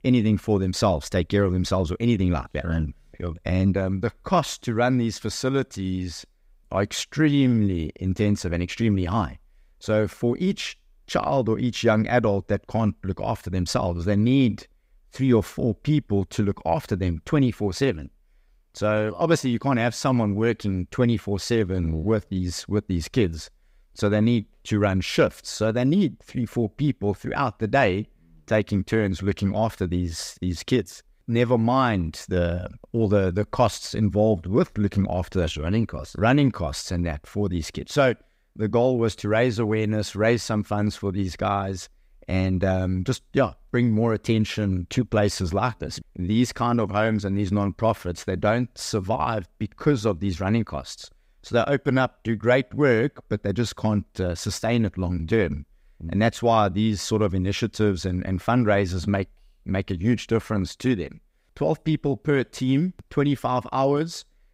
Anything for themselves, take care of themselves or anything like that. Field. And um, the cost to run these facilities are extremely intensive and extremely high. So for each child or each young adult that can't look after themselves, they need three or four people to look after them 24/ 7. So obviously you can't have someone working 24/7 with these with these kids. so they need to run shifts. So they need three, four people throughout the day. Taking turns looking after these, these kids, never mind the, all the, the costs involved with looking after those running costs, running costs and that for these kids. So, the goal was to raise awareness, raise some funds for these guys, and um, just yeah, bring more attention to places like this. These kind of homes and these nonprofits they don't survive because of these running costs. So, they open up, do great work, but they just can't uh, sustain it long term and that's why these sort of initiatives and, and fundraisers make, make a huge difference to them. 12 people per team, 25 hours.